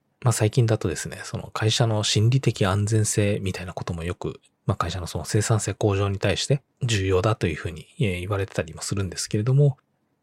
まあ最近だとですね、その会社の心理的安全性みたいなこともよくまあ会社のその生産性向上に対して重要だというふうに言われてたりもするんですけれども